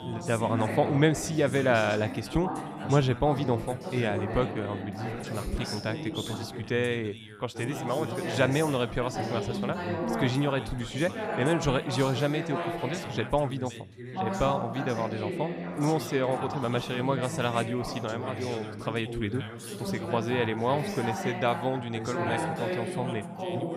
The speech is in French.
d'avoir un enfant. Ou même s'il y avait la, la question. Moi, n'avais pas envie d'enfant. Et à l'époque, en 2019, quand on a repris contact et quand on discutait et quand je t'ai aidé, c'est marrant parce que jamais on aurait pu avoir cette conversation-là. Parce ouais. que j'ignorais tout du sujet. Mais même, j'aurais, j'y aurais jamais été au confronter parce que j'avais pas envie d'enfant. J'avais pas envie d'avoir des enfants. Nous, on s'est rencontrés, bah, ma chérie et moi, grâce à la radio aussi. Dans la même radio, on se travaillait tous les deux. On s'est croisés, elle et moi. On se connaissait d'avant d'une école qu'on avait fréquentée ensemble, mais